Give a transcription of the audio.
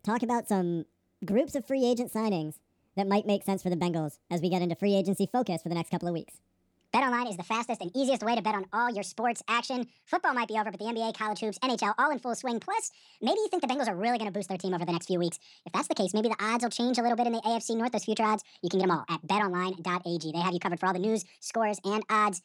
talk about some groups of free agent signings that might make sense for the Bengals as we get into free agency focus for the next couple of weeks. Bet online is the fastest and easiest way to bet on all your sports action. Football might be over, but the NBA, college hoops, NHL, all in full swing. Plus, maybe you think the Bengals are really going to boost their team over the next few weeks. If that's the case, maybe the odds will change a little bit in the AFC North. Those future odds, you can get them all at betonline.ag. They have you covered for all the news, scores, and odds.